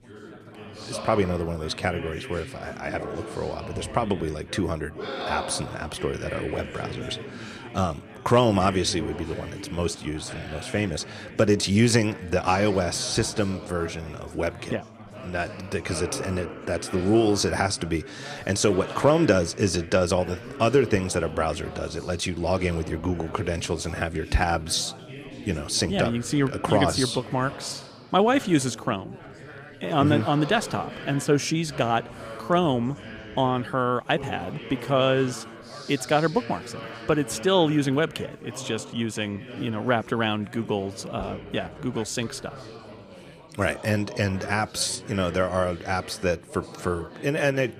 It's probably another one of those categories where if I, I haven't looked for a while, but there's probably like 200 apps in the App Store that are web browsers. Um, Chrome obviously would be the one that's most used and most famous, but it's using the iOS system version of WebKit. Yeah. Because it's, and it, that's the rules it has to be. And so what Chrome does is it does all the other things that a browser does. It lets you log in with your Google credentials and have your tabs you know, synced yeah, up you can see your, across you can see your bookmarks. My wife uses Chrome on the mm-hmm. on the desktop. And so she's got Chrome on her iPad because it's got her bookmarks in it. But it's still using WebKit. It's just using, you know, wrapped around Google's uh yeah, Google Sync stuff. Right. And and apps, you know, there are apps that for for and and